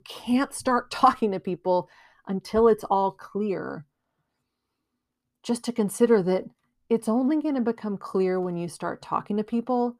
can't start talking to people until it's all clear. Just to consider that it's only going to become clear when you start talking to people.